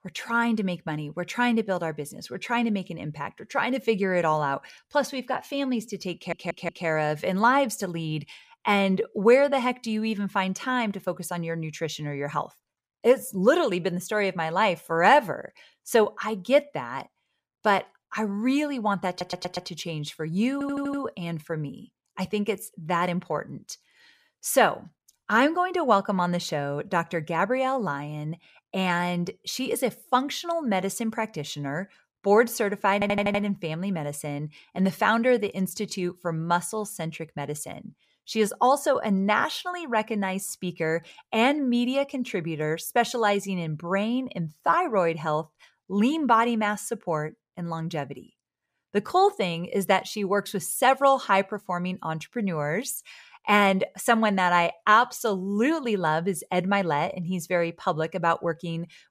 We're trying to make money. We're trying to build our business. We're trying to make an impact. We're trying to figure it all out. Plus, we've got families to take care of and lives to lead. And where the heck do you even find time to focus on your nutrition or your health? It's literally been the story of my life forever. So I get that, but I really want that to change for you and for me. I think it's that important. So I'm going to welcome on the show Dr. Gabrielle Lyon. And she is a functional medicine practitioner, board certified in family medicine, and the founder of the Institute for Muscle Centric Medicine. She is also a nationally recognized speaker and media contributor, specializing in brain and thyroid health, lean body mass support, and longevity. The cool thing is that she works with several high performing entrepreneurs. And someone that I absolutely love is Ed Milet, and he's very public about working